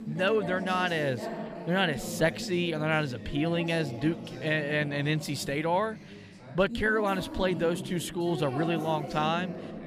no, they're not as they're not as sexy and they're not as appealing as Duke and, and, and NC State are. But Carolina's played those two schools a really long time,